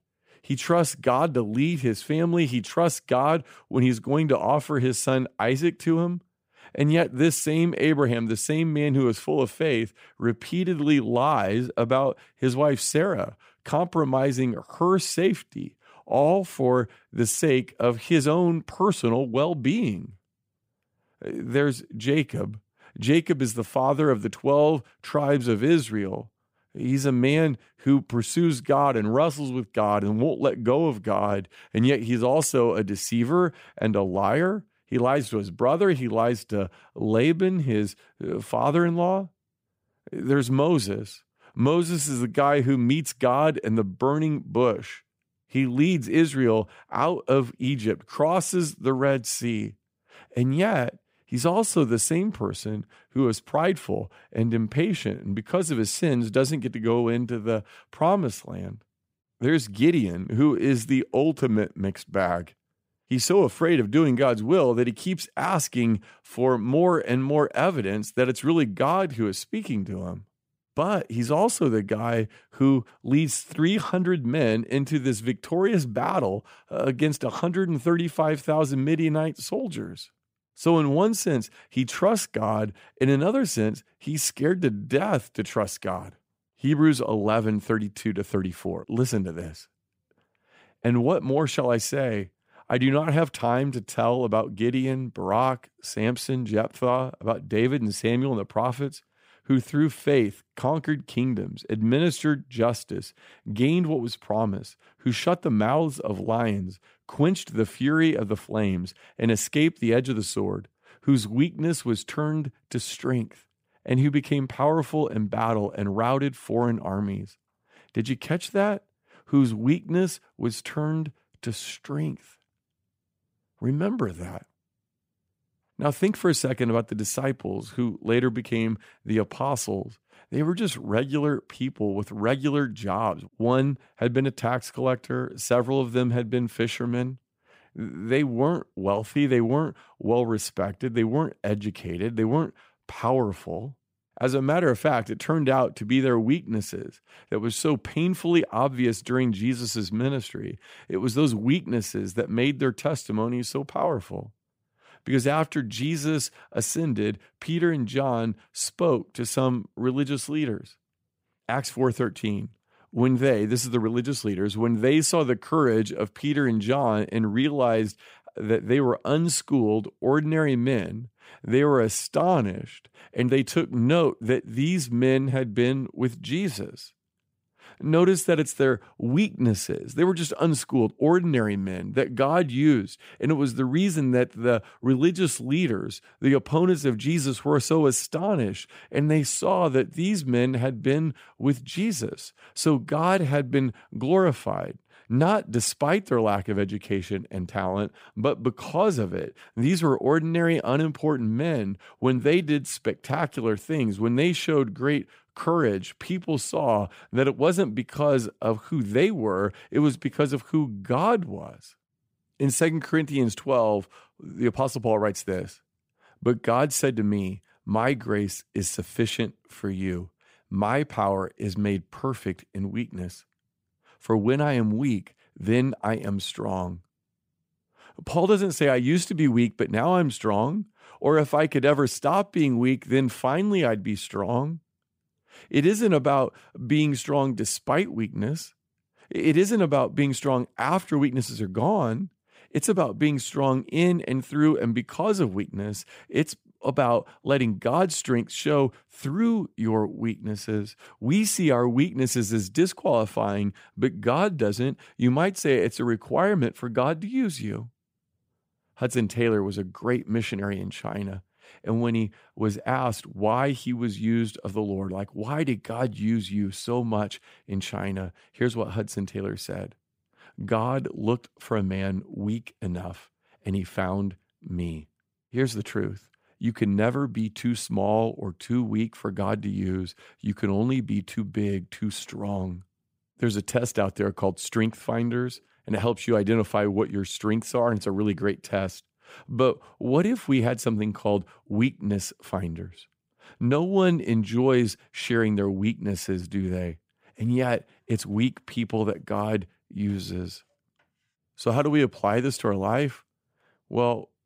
he trusts god to leave his family he trusts god when he's going to offer his son isaac to him and yet, this same Abraham, the same man who is full of faith, repeatedly lies about his wife Sarah, compromising her safety, all for the sake of his own personal well being. There's Jacob. Jacob is the father of the 12 tribes of Israel. He's a man who pursues God and wrestles with God and won't let go of God. And yet, he's also a deceiver and a liar. He lies to his brother. He lies to Laban, his father in law. There's Moses. Moses is the guy who meets God in the burning bush. He leads Israel out of Egypt, crosses the Red Sea. And yet, he's also the same person who is prideful and impatient, and because of his sins, doesn't get to go into the promised land. There's Gideon, who is the ultimate mixed bag. He's so afraid of doing God's will that he keeps asking for more and more evidence that it's really God who is speaking to him. But he's also the guy who leads three hundred men into this victorious battle against one hundred and thirty-five thousand Midianite soldiers. So, in one sense, he trusts God; and in another sense, he's scared to death to trust God. Hebrews eleven thirty-two to thirty-four. Listen to this. And what more shall I say? I do not have time to tell about Gideon, Barak, Samson, Jephthah, about David and Samuel and the prophets, who through faith conquered kingdoms, administered justice, gained what was promised, who shut the mouths of lions, quenched the fury of the flames, and escaped the edge of the sword, whose weakness was turned to strength, and who became powerful in battle and routed foreign armies. Did you catch that? Whose weakness was turned to strength. Remember that. Now, think for a second about the disciples who later became the apostles. They were just regular people with regular jobs. One had been a tax collector, several of them had been fishermen. They weren't wealthy, they weren't well respected, they weren't educated, they weren't powerful. As a matter of fact, it turned out to be their weaknesses that was so painfully obvious during jesus' ministry. It was those weaknesses that made their testimony so powerful because after Jesus ascended, Peter and John spoke to some religious leaders acts four thirteen when they this is the religious leaders when they saw the courage of Peter and John and realized. That they were unschooled, ordinary men, they were astonished, and they took note that these men had been with Jesus. Notice that it's their weaknesses. They were just unschooled, ordinary men that God used, and it was the reason that the religious leaders, the opponents of Jesus, were so astonished and they saw that these men had been with Jesus. So God had been glorified. Not despite their lack of education and talent, but because of it. These were ordinary, unimportant men. When they did spectacular things, when they showed great courage, people saw that it wasn't because of who they were, it was because of who God was. In 2 Corinthians 12, the Apostle Paul writes this But God said to me, My grace is sufficient for you, my power is made perfect in weakness for when i am weak then i am strong paul doesn't say i used to be weak but now i'm strong or if i could ever stop being weak then finally i'd be strong it isn't about being strong despite weakness it isn't about being strong after weaknesses are gone it's about being strong in and through and because of weakness it's about letting God's strength show through your weaknesses. We see our weaknesses as disqualifying, but God doesn't. You might say it's a requirement for God to use you. Hudson Taylor was a great missionary in China. And when he was asked why he was used of the Lord, like, why did God use you so much in China? Here's what Hudson Taylor said God looked for a man weak enough, and he found me. Here's the truth. You can never be too small or too weak for God to use. You can only be too big, too strong. There's a test out there called strength finders, and it helps you identify what your strengths are, and it's a really great test. But what if we had something called weakness finders? No one enjoys sharing their weaknesses, do they? And yet, it's weak people that God uses. So, how do we apply this to our life? Well,